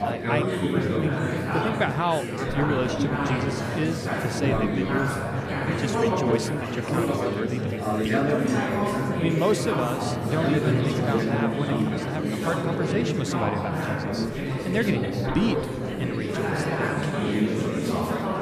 i i, I mean to think about how your relationship with Jesus is to say that, that you're just rejoicing that you're counted worthy to be beat I mean, most of us don't even think about that when it comes to having a hard conversation with somebody about Jesus. And they're getting beat and rejoiced that they are counted worthy